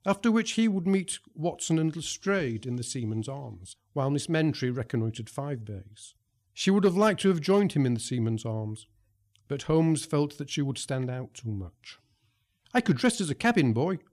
after which he would meet Watson and Lestrade in the Seaman's Arms while Miss Mentry reconnoitred five bays. She would have liked to have joined him in the Seaman's Arms, but Holmes felt that she would stand out too much. I could dress as a cabin boy,